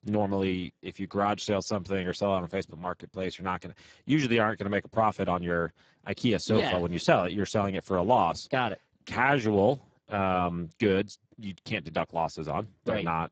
normally if you garage sale something or sell it on a facebook marketplace you're not going to usually aren't going to make a profit on your ikea sofa yeah. when you sell it you're selling it for a loss got it casual um, goods you can't deduct losses on they're right. not